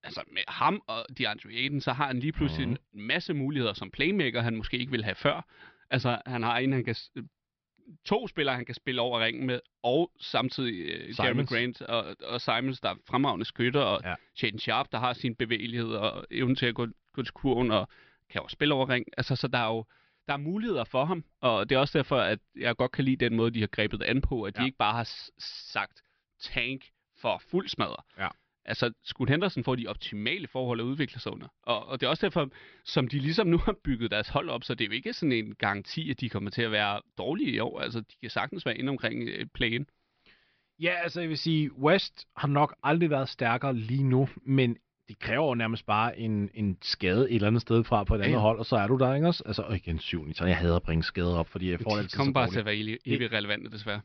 altså med ham og de andre så har han lige pludselig mm. en masse muligheder som playmaker, han måske ikke vil have før. Altså han har en, han kan... To spillere, han kan spille over ringen med, og samtidig uh, Jeremy Grant og, og Simons, der er fremragende skytter, og Jaden ja. Sharp, der har sin bevægelighed og evne til at gå, gå til kurven og kan også spille over ringen. Altså, så der er jo der er muligheder for ham, og det er også derfor, at jeg godt kan lide den måde, de har grebet an på, at ja. de ikke bare har sagt tank for fuld Altså, skulle Henderson få de optimale forhold at udvikle sig under? Og, og det er også derfor, som de ligesom nu har bygget deres hold op, så det er jo ikke sådan en garanti, at de kommer til at være dårlige i år. Altså, de kan sagtens være inde omkring planen. Ja, altså, jeg vil sige, West har nok aldrig været stærkere lige nu, men det kræver jo nærmest bare en, en skade et eller andet sted fra på et Ej. andet hold, og så er du der, ikke Altså, og øh, igen, syvende, så jeg hader at bringe skade op, fordi jeg de får det altid De kommer så bare ordentligt. til at være evig relevante, desværre.